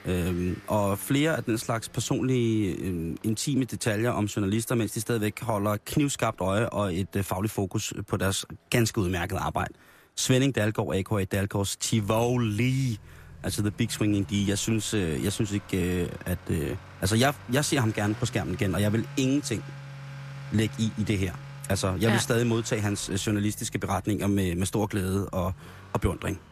Og flere af den slags personlige, intime detaljer om journalister, mens de stadigvæk holder knivskabt øje og et fagligt fokus på deres ganske udmærkede arbejde. Svending Dalgaard, a.k.a. Dalgaards Tivoli... Altså The Big Swing Indie, jeg synes, jeg synes ikke, at... Altså, jeg, jeg, ser ham gerne på skærmen igen, og jeg vil ingenting lægge i i det her. Altså, jeg ja. vil stadig modtage hans journalistiske beretninger med, med stor glæde og, og beundring.